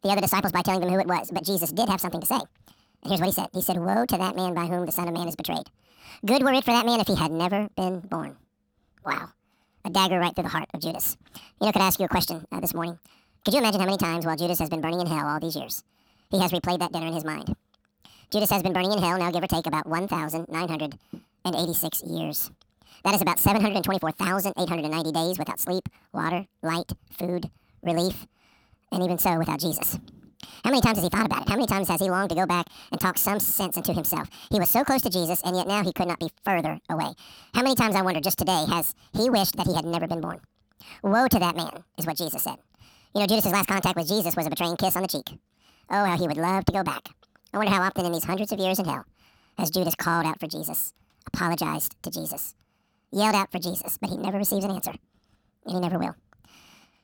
the other disciples by telling them who it was but jesus did have something to say and here's what he said he said woe to that man by whom the son of man is betrayed good were it for that man if he had never been born wow. a dagger right through the heart of judas you know could i ask you a question uh, this morning. Could you imagine how many times while Judas has been burning in hell all these years, he has replayed that dinner in his mind? Judas has been burning in hell now, give or take, about 1,986 years. That is about 724,890 days without sleep, water, light, food, relief, and even so without Jesus. How many times has he thought about it? How many times has he longed to go back and talk some sense into himself? He was so close to Jesus and yet now he could not be further away. How many times I wonder just today has he wished that he had never been born. Woe to that man, is what Jesus said. You know, Judas's last contact with Jesus was a betraying kiss on the cheek. Oh, how he would love to go back. I wonder how often in these hundreds of years in hell has Judas called out for Jesus, apologized to Jesus, yelled out for Jesus, but he never receives an answer and he never will.